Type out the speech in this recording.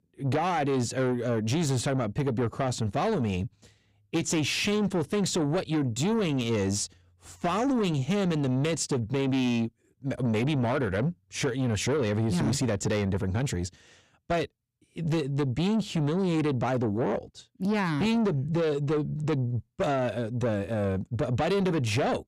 God is or, or Jesus is talking about pick up your cross and follow me, it's a shameful thing. So what you're doing is. Following him in the midst of maybe maybe martyrdom, sure you know, surely I mean, yeah. we see that today in different countries, but the the being humiliated by the world, yeah, being the the the the, uh, the uh, butt end of a